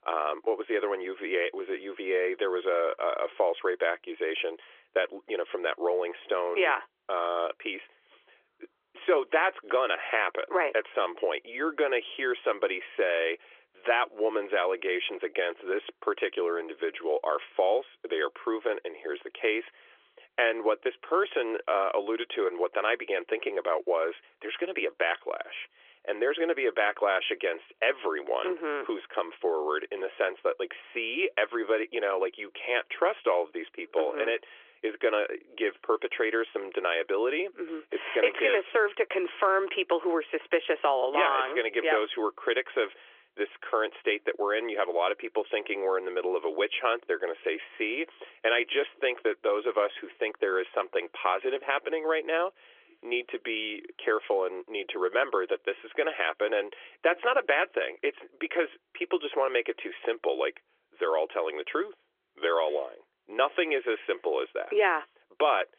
Um, what was the other one? UVA was it UVA? There was a, a, a false rape accusation that you know from that Rolling Stone yeah. uh, piece. So that's gonna happen right. at some point. You're gonna hear somebody say that woman's allegations against this particular individual are false. They are proven, and here's the case and what this person uh, alluded to and what then I began thinking about was there's going to be a backlash and there's going to be a backlash against everyone mm-hmm. who's come forward in the sense that like see everybody you know like you can't trust all of these people mm-hmm. and it is going to give perpetrators some deniability mm-hmm. it's going to It's going to serve to confirm people who were suspicious all along yeah it's going to give yep. those who were critics of this current state that we're in, you have a lot of people thinking we're in the middle of a witch hunt. They're going to say, see. And I just think that those of us who think there is something positive happening right now need to be careful and need to remember that this is going to happen. And that's not a bad thing. It's because people just want to make it too simple. Like they're all telling the truth, they're all lying. Nothing is as simple as that. Yeah. But